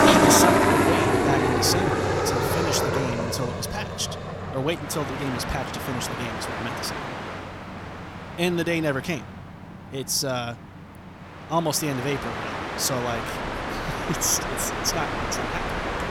I decided to wait back in December to finish the game until it was patched, or wait until the game was patched to finish the game, is what I meant to say. And the day never came. It's uh, almost the end of April now. So, like, it's, it's, it's, not, it's not happening.